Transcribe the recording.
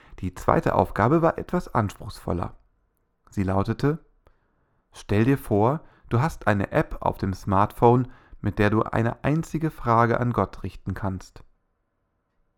Die zweite Aufgabe war etwas anspruchsvoller. Sie lautete Stell dir vor, du hast eine App auf dem Smartphone, mit der du eine einzige Frage an Gott richten kannst.